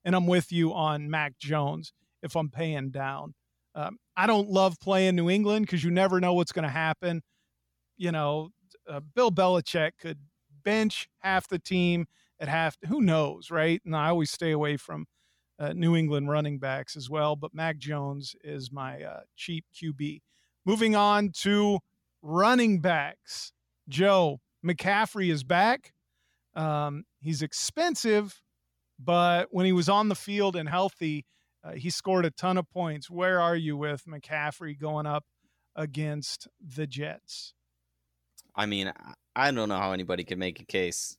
and I'm with you on Mac Jones if I'm paying down. Um, I don't love playing New England because you never know what's going to happen. You know, uh, Bill Belichick could bench half the team at half. Who knows, right? And I always stay away from uh, New England running backs as well, but Mac Jones is my uh, cheap QB. Moving on to running backs. Joe McCaffrey is back. Um, he's expensive, but when he was on the field and healthy, uh, he scored a ton of points. Where are you with McCaffrey going up against the Jets? I mean, I don't know how anybody could make a case